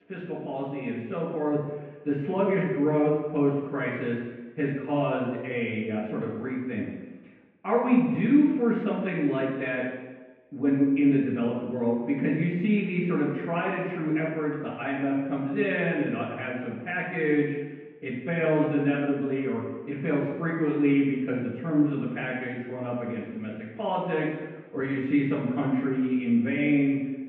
fiscal policy, and so forth. The sluggish growth post crisis has caused a uh, sort of rethink. Are we due for something like that when in the developed world? Because you see these sort of tried and true efforts, the IMF comes in, it has some package. It fails inevitably, or it fails frequently because the terms of the package run up against domestic politics, or you see some country in vain